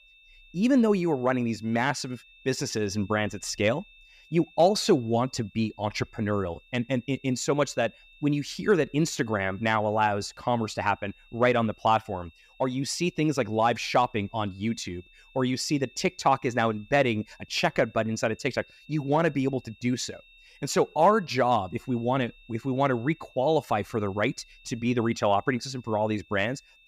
Even though you are running these massive businesses and brands at scale you also want to be entrepreneurial and and in so much that when you hear that Instagram now allows commerce to happen right on the platform or you see things like live shopping on YouTube or you see that TikTok is now embedding a checkout button inside of TikTok you want to be able to do so and so our job if we want to if we want to requalify for the right to be the retail operating system for all these brands